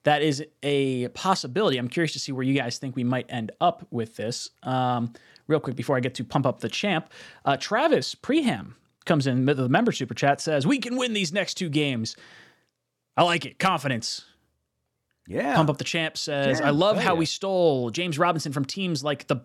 that is a possibility. I'm curious to see where you guys think we might end up with this. Um, real quick before I get to pump up the champ, uh, Travis Preham comes in the member super chat says we can win these next two games i like it confidence yeah pump up the champ says yeah, i love yeah. how we stole james robinson from teams like the